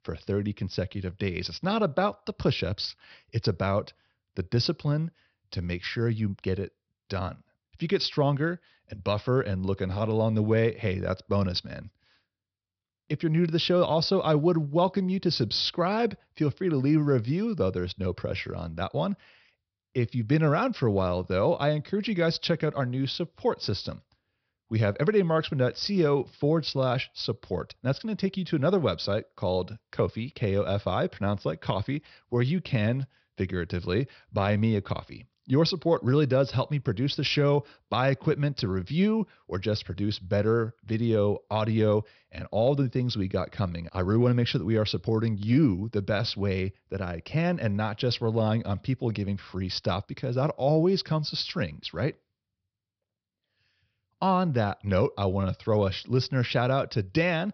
for 30 consecutive days. It's not about the push ups. It's about the discipline to make sure you get it done. If you get stronger and buffer and looking hot along the way, hey, that's bonus, man. If you're new to the show, also, I would welcome you to subscribe. Feel free to leave a review, though there's no pressure on that one. If you've been around for a while, though, I encourage you guys to check out our new support system. We have everydaymarksman.co forward slash support. And that's going to take you to another website called Kofi, K-O-F-I, pronounced like coffee, where you can, figuratively, buy me a coffee. Your support really does help me produce the show, buy equipment to review, or just produce better video, audio, and all the things we got coming. I really want to make sure that we are supporting you the best way that I can and not just relying on people giving free stuff because that always comes with strings, right? On that note, I want to throw a listener shout out to Dan,